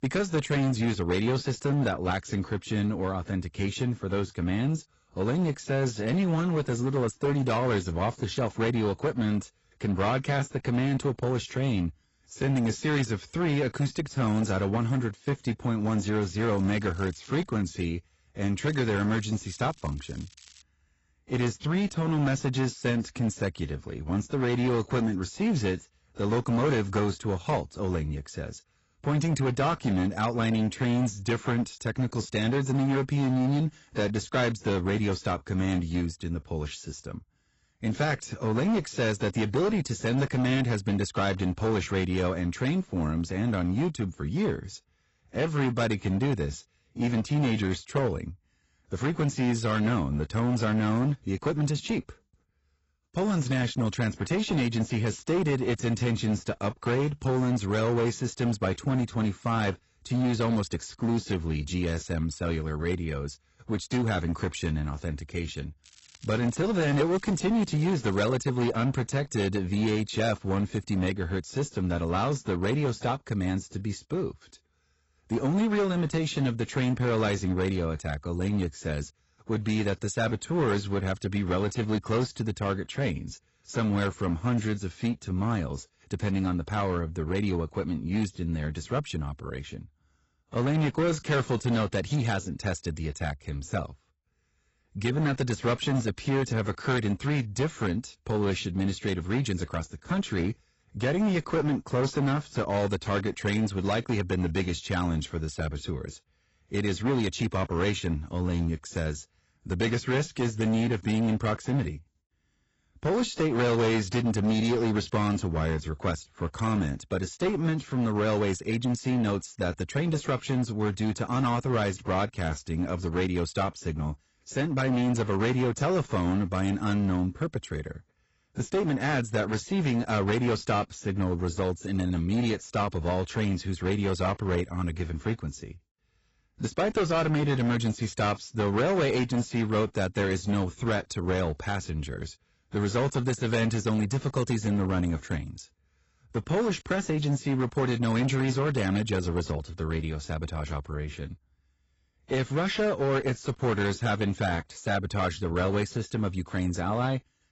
Because the trains use a radio system that lacks encryption or authentication for those commands, Olenik says anyone with as little as thirty dollars of off-the-shelf radio equipment can broadcast the command to a Polish train, sending a series of three acoustic tones at a 150.100 MHz frequency and trigger their emergency stop function. It is three tonal messages sent consecutively. Once the radio equipment receives it, the locomotive goes to a halt, Olenik says pointing to a document outlining trains' different technical standards in the european union that describes the radio stop command used in the polish system in fact olenik says that the ability to send the command has been described in polish radio and train forums and on youtube for years everybody can do this even teenagers trolling the frequencies are known the tones are known the equipment is cheap Poland's National Transportation Agency has stated its intentions to upgrade Poland's railway systems by 2025 to use almost exclusively GSM cellular radios, which do have encryption and authentication. But until then, it will continue to use the relatively unprotected VHF 150 MHz system that allows the radio stop commands to be spoofed. The only real imitation of the train paralyzing radio attack, Oleniuk says would be that the saboteurs would have to be relatively close to the target trains, somewhere from hundreds of feet to miles, depending on the power of the radio equipment used in their disruption operation. olenik was careful to note that he hasn't tested the attack himself. given that the disruptions appear to have occurred in three different polish administrative regions across the country, getting the equipment close enough to all the target trains would likely have been the biggest challenge for the saboteurs. "it is really a cheap operation," olenik says. The biggest risk is the need of being in proximity. Polish State Railways didn't immediately respond to Wired's request for comment, but a statement from the Railways Agency notes that the train disruptions were due to unauthorized broadcasting of the radio stop signal sent by means of a radio telephone by an unknown perpetrator. The statement adds that receiving a radio stop signal results in an immediate stop of all trains whose radios operate on a given frequency. Despite those automated emergency stops, the railway agency wrote that there is no threat to rail passengers. The result of this event is only difficulties in the running of trains. The Polish press agency reported no injuries or damage as a result of the radio sabotage operation. If Russia or its supporters have in fact sabotaged the railway system of Ukraine's ally,